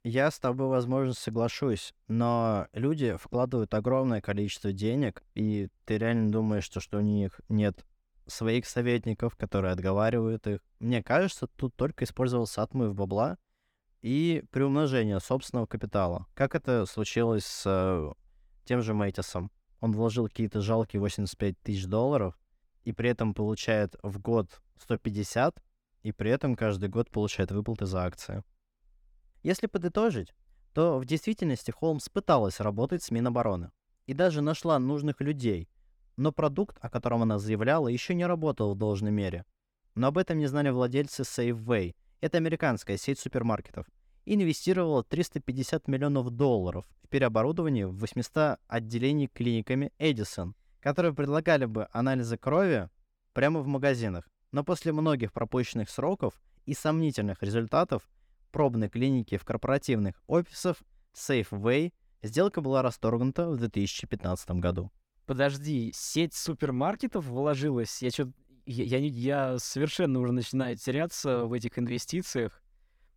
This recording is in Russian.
Я с тобой, возможно, соглашусь, но люди вкладывают огромное количество денег, и ты реально думаешь, что, что у них нет своих советников, которые отговаривают их. Мне кажется, тут только использовался отмыв бабла и приумножение собственного капитала. Как это случилось с тем же Мэйтисом? Он вложил какие-то жалкие 85 тысяч долларов, и при этом получает в год 150, и при этом каждый год получает выплаты за акции. Если подытожить, то в действительности Холмс пыталась работать с Минобороны и даже нашла нужных людей, но продукт, о котором она заявляла, еще не работал в должной мере. Но об этом не знали владельцы Safeway, это американская сеть супермаркетов, и инвестировала 350 миллионов долларов в переоборудование в 800 отделений клиниками Эдисон, которые предлагали бы анализы крови прямо в магазинах. Но после многих пропущенных сроков и сомнительных результатов Пробной клиники в корпоративных офисах, Safeway. Сделка была расторгнута в 2015 году. Подожди, сеть супермаркетов вложилась. Я что Я, я совершенно уже начинаю теряться в этих инвестициях.